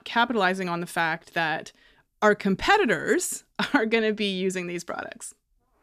capitalizing on the fact that our competitors are going to be using these products